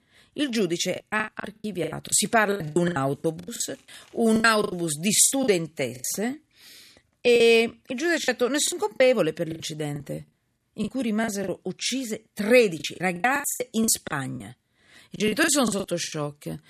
Il giudice ha archiviato: si parla di un autobus, un autobus di studentesse. E il giudice ha detto: Nessun colpevole per l'incidente in cui rimasero uccise 13 ragazze in Spagna. I genitori sono sotto shock.